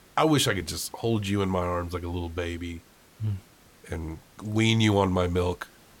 I wish I could just hold you in my arms like a little baby mm. and wean you on my milk.